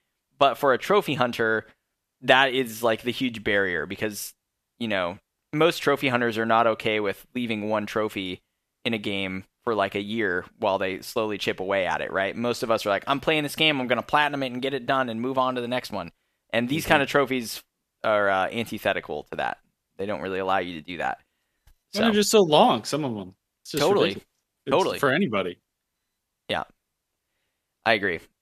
But for a trophy hunter, that is like the huge barrier because, you know, most trophy hunters are not okay with leaving one trophy in a game for like a year while they slowly chip away at it, right? Most of us are like, I'm playing this game, I'm going to platinum it and get it done and move on to the next one. And these kind of trophies, are uh, antithetical to that. They don't really allow you to do that. So. They're just so long. Some of them. It's just totally, it's totally for anybody. Yeah, I agree.